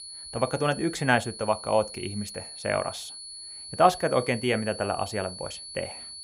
tunnet yksinäisyyttä, vaikka oletkin ihmisten seurassa. Ja taas oikein tiedä, mitä tällä asialla voisi tehdä.